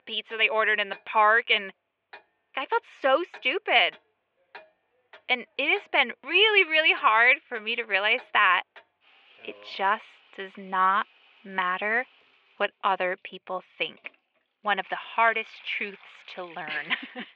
pizza they ordered in the park. And I felt so stupid. And it has been really, really hard for me to realize that it just does not matter what other people think. One of the hardest truths to learn.